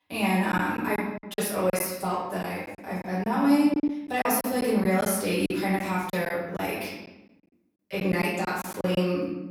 And um, I've just always felt that I've I've been that way. But I also feel like in real estate you kind of have to like ignite that flame